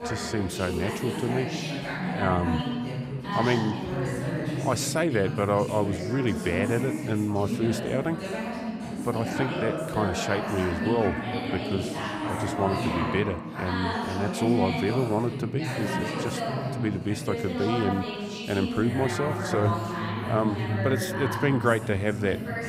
just seemed so natural to me. Um, i mean, i say that, but I, I was really bad at it in my first outing. but i think that kind of shaped me as well, because i just wanted to be better. and, and that's all i've ever wanted to be is, is just to be the best i could be and, and improve myself. So, um, but it's it's been great to have that